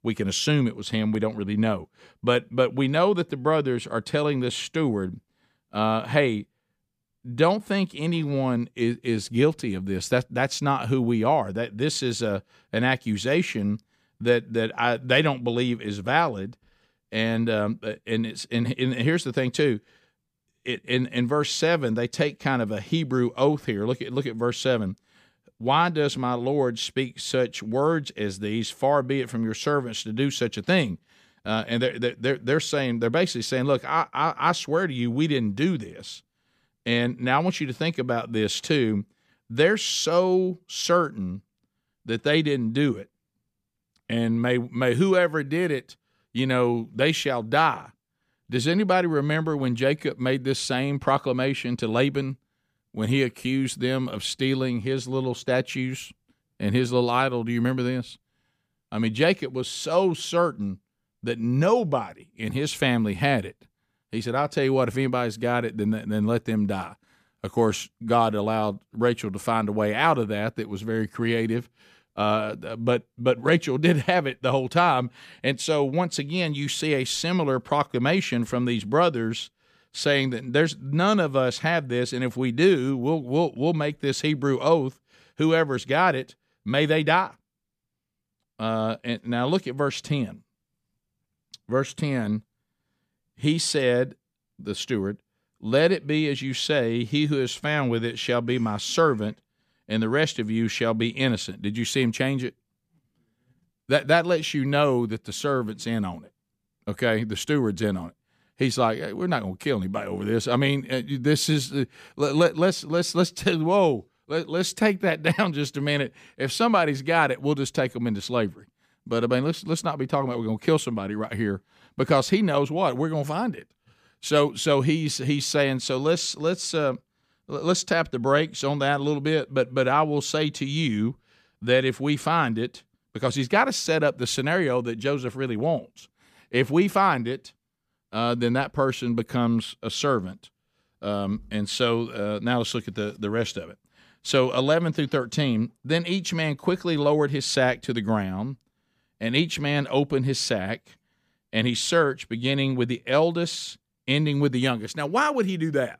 We can assume it was him. We don't really know, but but we know that the brothers are telling this steward, uh, "Hey, don't think anyone is is guilty of this. That that's not who we are. That this is a an accusation that that I they don't believe is valid." And um and it's and, and here's the thing too, it, in in verse seven they take kind of a Hebrew oath here. Look at look at verse seven. Why does my Lord speak such words as these, far be it from your servants to do such a thing? Uh, and they're, they're, they're saying, they're basically saying, look, I, I, I swear to you, we didn't do this. And now I want you to think about this, too. They're so certain that they didn't do it. And may, may whoever did it, you know, they shall die. Does anybody remember when Jacob made this same proclamation to Laban? when he accused them of stealing his little statues and his little idol do you remember this i mean jacob was so certain that nobody in his family had it he said i'll tell you what if anybody's got it then, then let them die. of course god allowed rachel to find a way out of that that was very creative uh, but but rachel did have it the whole time and so once again you see a similar proclamation from these brothers. Saying that there's none of us have this, and if we do, we'll will we'll make this Hebrew oath. Whoever's got it, may they die. Uh, and now look at verse ten. Verse ten, he said, the steward, let it be as you say. He who is found with it shall be my servant, and the rest of you shall be innocent. Did you see him change it? That that lets you know that the servant's in on it. Okay, the steward's in on it. He's like, hey, we're not going to kill anybody over this. I mean, this is let, let, let's let's let's let's whoa, let, let's take that down just a minute. If somebody's got it, we'll just take them into slavery. But I mean, let's let's not be talking about we're going to kill somebody right here because he knows what we're going to find it. So so he's he's saying so let's let's uh, let's tap the brakes on that a little bit. But but I will say to you that if we find it, because he's got to set up the scenario that Joseph really wants, if we find it. Uh, then that person becomes a servant um, and so uh, now let's look at the, the rest of it so eleven through thirteen then each man quickly lowered his sack to the ground and each man opened his sack and he searched beginning with the eldest ending with the youngest now why would he do that.